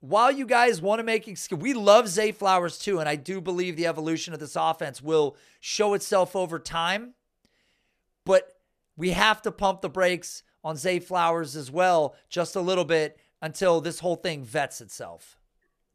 while you guys want to make excuse, we love Zay Flowers too, and I do believe the evolution of this offense will show itself over time. But we have to pump the brakes on Zay Flowers as well, just a little bit until this whole thing vets itself.